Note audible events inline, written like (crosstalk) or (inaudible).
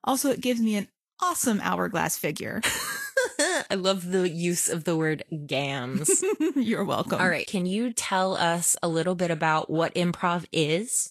Also, it gives me an awesome hourglass figure. (laughs) i love the use of the word gams (laughs) you're welcome all right can you tell us a little bit about what improv is